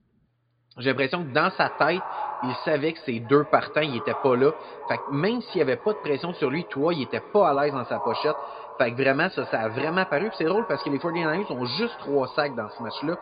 l'impression que dans sa tête, il savait que ses deux partants, Il n'étaient pas là. Fait que même s'il n'y avait pas de pression sur lui, Toi, il n'était pas à l'aise dans sa pochette. Fait que vraiment, ça, ça, a vraiment paru. C'est drôle parce que les 49 sont ont juste trois sacs dans ce match-là.